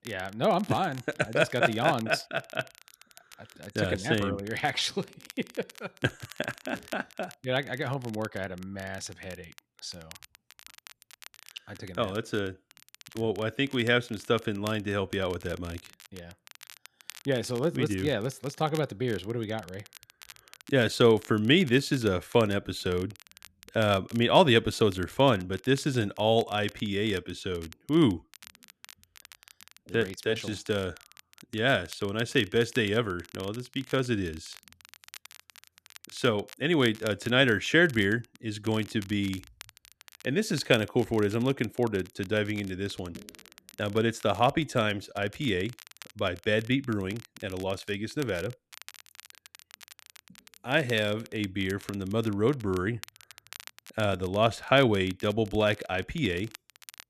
Yeah, no, I'm fine. I just got the yawns. I, I took nah, a nap same. earlier, actually. Yeah, I, I got home from work. I had a massive headache, so I took a. Oh, nap. that's a. Well, I think we have some stuff in line to help you out with that, Mike. Yeah. Yeah, so let's, let's yeah let's let's talk about the beers. What do we got, Ray? Yeah, so for me this is a fun episode. Uh, I mean, all the episodes are fun, but this is an all IPA episode. Ooh, that, special. that's just uh, yeah. So when I say best day ever, no, that's because it is. So anyway, uh, tonight our shared beer is going to be, and this is kind of cool for what it is. I'm looking forward to, to diving into this one, now. But it's the Hoppy Times IPA. By Bad Beat Brewing at of Las Vegas, Nevada. I have a beer from the Mother Road Brewery, uh, the Lost Highway Double Black IPA.